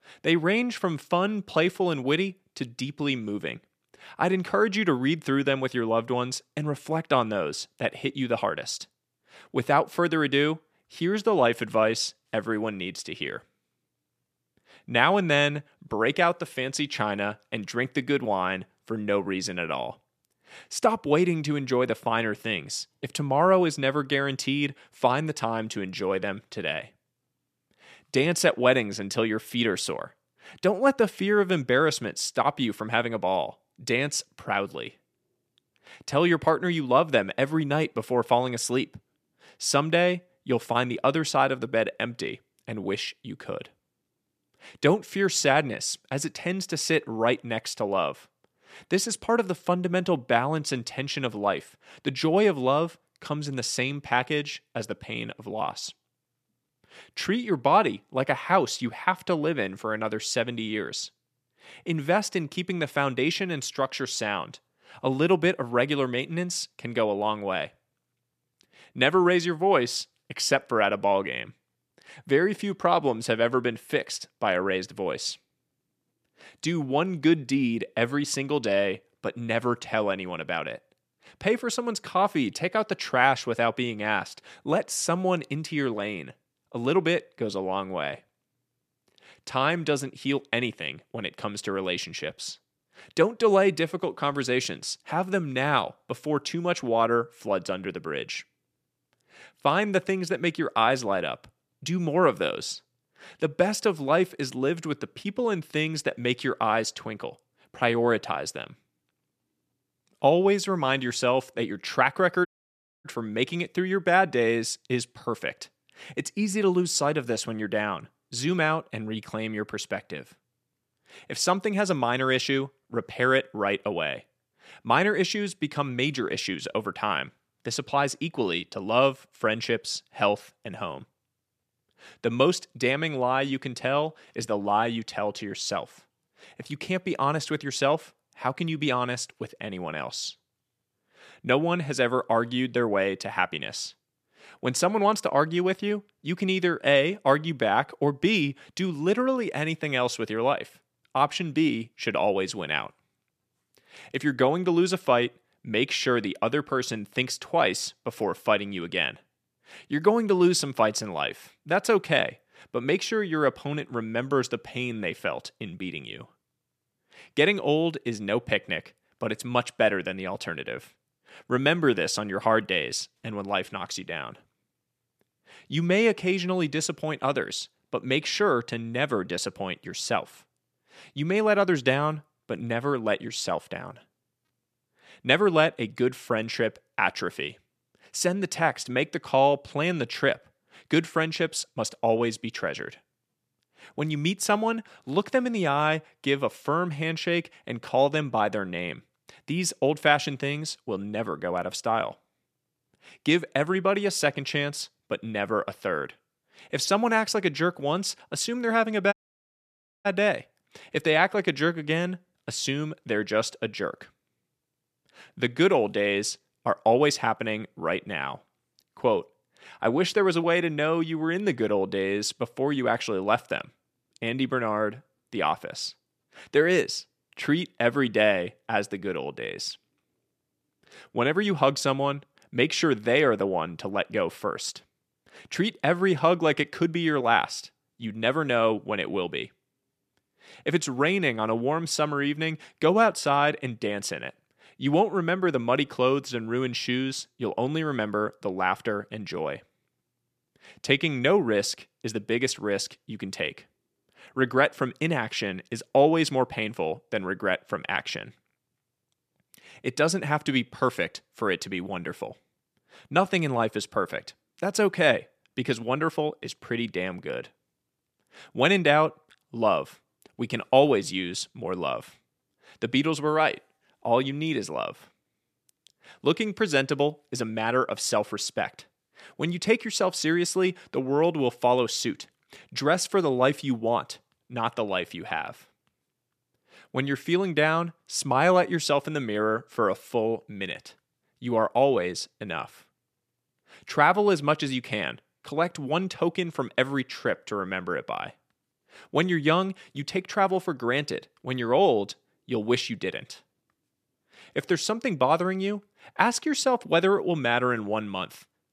They range from fun, playful, and witty to deeply moving. I'd encourage you to read through them with your loved ones and reflect on those that hit you the hardest. Without further ado, here's the life advice everyone needs to hear. Now and then, break out the fancy china and drink the good wine for no reason at all. Stop waiting to enjoy the finer things. If tomorrow is never guaranteed, find the time to enjoy them today. Dance at weddings until your feet are sore. Don't let the fear of embarrassment stop you from having a ball. Dance proudly. Tell your partner you love them every night before falling asleep. Someday, you'll find the other side of the bed empty and wish you could. Don't fear sadness, as it tends to sit right next to love. This is part of the fundamental balance and tension of life. The joy of love comes in the same package as the pain of loss. Treat your body like a house you have to live in for another 70 years. Invest in keeping the foundation and structure sound. A little bit of regular maintenance can go a long way. Never raise your voice, except for at a ball game. Very few problems have ever been fixed by a raised voice. Do one good deed every single day, but never tell anyone about it. Pay for someone's coffee, take out the trash without being asked, let someone into your lane. A little bit goes a long way. Time doesn't heal anything when it comes to relationships. Don't delay difficult conversations, have them now before too much water floods under the bridge. Find the things that make your eyes light up. Do more of those. The best of life is lived with the people and things that make your eyes twinkle. Prioritize them. Always remind yourself that your track record for making it through your bad days is perfect. It's easy to lose sight of this when you're down. Zoom out and reclaim your perspective. If something has a minor issue, repair it right away. Minor issues become major issues over time. This applies equally to love, friendships, health, and home. The most damning lie you can tell is the lie you tell to yourself. If you can't be honest with yourself, how can you be honest with anyone else? No one has ever argued their way to happiness. When someone wants to argue with you, you can either A, argue back, or B, do literally anything else with your life. Option B should always win out. If you're going to lose a fight, Make sure the other person thinks twice before fighting you again. You're going to lose some fights in life, that's okay, but make sure your opponent remembers the pain they felt in beating you. Getting old is no picnic, but it's much better than the alternative. Remember this on your hard days and when life knocks you down. You may occasionally disappoint others, but make sure to never disappoint yourself. You may let others down, but never let yourself down. Never let a good friendship atrophy. Send the text, make the call, plan the trip. Good friendships must always be treasured. When you meet someone, look them in the eye, give a firm handshake, and call them by their name. These old fashioned things will never go out of style. Give everybody a second chance, but never a third. If someone acts like a jerk once, assume they're having a bad day. If they act like a jerk again, assume they're just a jerk the good old days are always happening right now. quote i wish there was a way to know you were in the good old days before you actually left them andy bernard the office there is treat every day as the good old days whenever you hug someone make sure they are the one to let go first treat every hug like it could be your last you never know when it will be if it's raining on a warm summer evening go outside and dance in it. You won't remember the muddy clothes and ruined shoes. You'll only remember the laughter and joy. Taking no risk is the biggest risk you can take. Regret from inaction is always more painful than regret from action. It doesn't have to be perfect for it to be wonderful. Nothing in life is perfect. That's okay, because wonderful is pretty damn good. When in doubt, love. We can always use more love. The Beatles were right. All you need is love. Looking presentable is a matter of self respect. When you take yourself seriously, the world will follow suit. Dress for the life you want, not the life you have. When you're feeling down, smile at yourself in the mirror for a full minute. You are always enough. Travel as much as you can. Collect one token from every trip to remember it by. When you're young, you take travel for granted. When you're old, you'll wish you didn't. If there's something bothering you, ask yourself whether it will matter in one month.